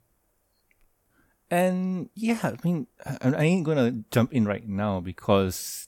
And yeah, I mean I ain't going to jump in right now because